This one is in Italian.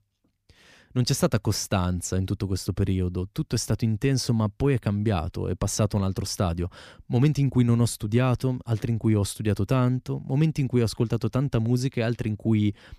Non c'è stata costanza in tutto questo periodo, tutto è stato intenso, ma poi è cambiato è passato a un altro stadio. Momenti in cui non ho studiato, altri in cui ho studiato tanto, momenti in cui ho ascoltato tanta musica, e altri in cui